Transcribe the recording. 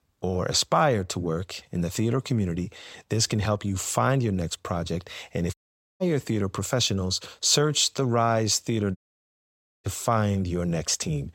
or aspire to work in the theater community, this can help you find your next project. And if hire theater professionals, search the Rise Theater directory to find your next team.